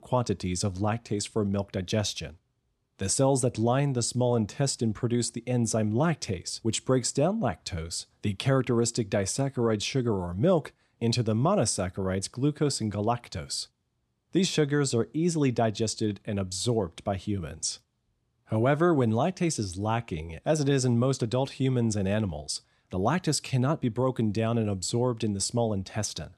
quantities of lactase for milk digestion. The cells that line the small intestine produce the enzyme lactase, which breaks down lactose, the characteristic disaccharide sugar or milk, into the monosaccharides glucose and galactose. These sugars are easily digested and absorbed by humans. However, when lactase is lacking, as it is in most adult humans and animals, the lactose cannot be broken down and absorbed in the small intestine.